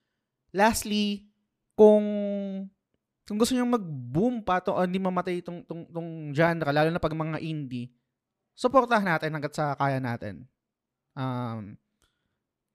lastly kung kung gusto niyo mag-boom pa to hindi oh, mamatay itong tong, tong genre lalo na pag mga indie supportahan natin hanggat sa kaya natin. Um,